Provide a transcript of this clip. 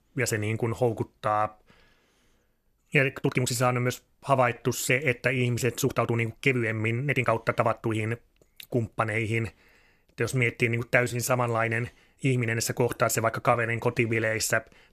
ja se houkuttaa. Ja tutkimuksissa on myös havaittu se, että ihmiset suhtautuu niin kevyemmin netin kautta tavattuihin kumppaneihin. Että jos miettii niin kuin täysin samanlainen ihminen, jossa kohtaa se vaikka kaverin kotibileissä